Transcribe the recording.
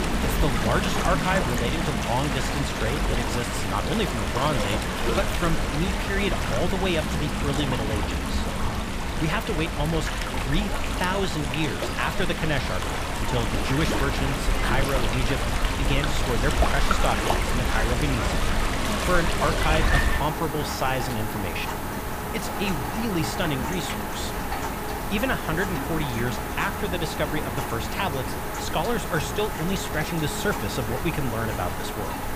it's the largest archive relating to long distance trade that exists not only from the bronze age but from any period all the way up to the early middle ages we have to wait almost 3,000 years after the Kenesh archive until the Jewish merchants of Cairo and Egypt began to store their precious documents in the Cairo Geniza for an archive of comparable size and information. It's a really stunning resource. Even 140 years after the discovery of the first tablets, scholars are still only scratching the surface of what we can learn about this world.